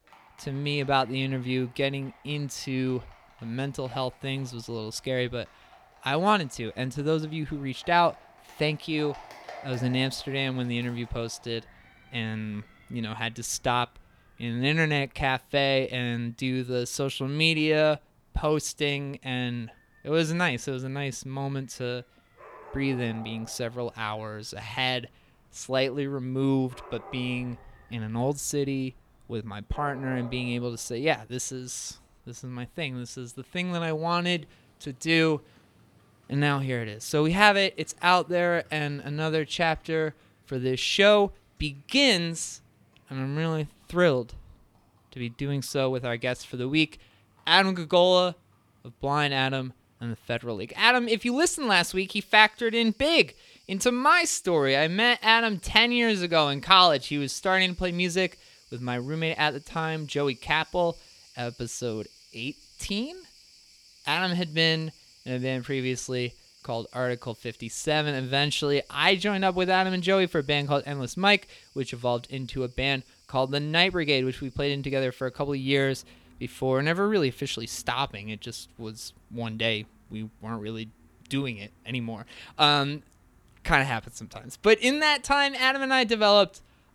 to me about the interview, getting into the mental health things was a little scary, but I wanted to. And to those of you who reached out, thank you. I was in Amsterdam when the interview posted and, you know, had to stop in an internet cafe and do the social media posting and it was nice. It was a nice moment to breathe in being several hours ahead slightly removed but being in an old city with my partner and being able to say yeah this is this is my thing this is the thing that i wanted to do and now here it is so we have it it's out there and another chapter for this show begins and i'm really thrilled to be doing so with our guest for the week adam gogola of blind adam and the Federal League. Adam, if you listened last week, he factored in big into my story. I met Adam ten years ago in college. He was starting to play music with my roommate at the time, Joey Kappel, episode 18. Adam had been in a band previously called Article 57. Eventually, I joined up with Adam and Joey for a band called Endless Mike, which evolved into a band called the Night Brigade, which we played in together for a couple of years. Before, never really officially stopping. It just was one day we weren't really doing it anymore. Um, kind of happens sometimes. But in that time, Adam and I developed